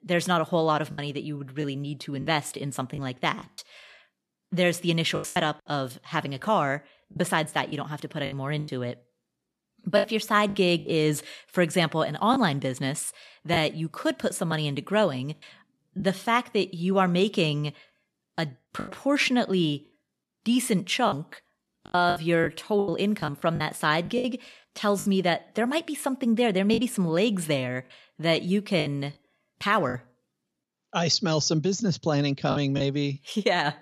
there's not a whole lot of money that you would really need to invest in something like that. There's the initial setup of having a car. Besides that, you don't have to put any more into it. But if your side gig is, for example, an online business that you could put some money into growing, the fact that you are making a proportionately decent chunk of your total income from that side gig tells me that there might be something there. There may be some legs there that you can power. I smell some business planning coming, maybe. Yeah.